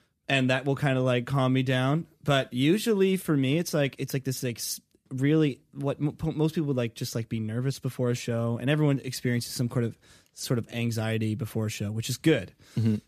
and that will kind of like calm me down but usually for me it's like it's like this like ex- really what m- most people would like just like be nervous before a show and everyone experiences some kind of sort of anxiety before a show which is good